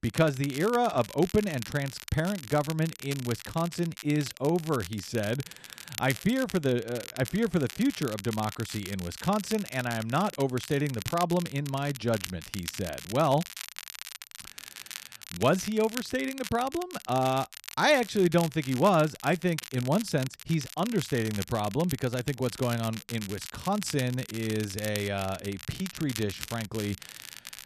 because the era of open and transparent government in Wisconsin is over." He said, "I fear for the uh, I fear for the future of democracy in Wisconsin, and I am not overstating the problem in my judgment." He said, "Well, was he overstating the problem?" Uh. I actually don't think he was. I think in one sense he's understating the problem because I think what's going on in Wisconsin is a uh, a petri dish frankly